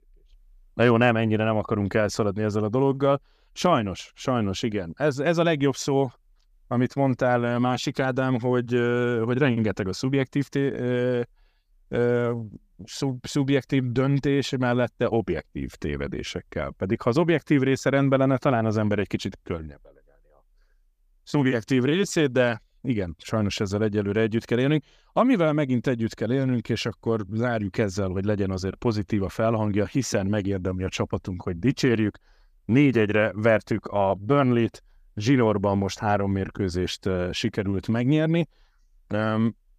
Na jó, nem, ennyire nem akarunk elszaladni ezzel a dologgal. Sajnos, sajnos, igen. Ez, ez a legjobb szó, amit mondtál másik Ádám, hogy, hogy rengeteg a szubjektív t- szubjektív döntés mellette objektív tévedésekkel. Pedig ha az objektív része rendben lenne, talán az ember egy kicsit könnyebb a szubjektív részét, de igen, sajnos ezzel egyelőre együtt kell élnünk. Amivel megint együtt kell élnünk, és akkor zárjuk ezzel, hogy legyen azért pozitív a felhangja, hiszen megérdemli a csapatunk, hogy dicsérjük. Négy egyre vertük a Burnley-t, Zsilorban most három mérkőzést sikerült megnyerni.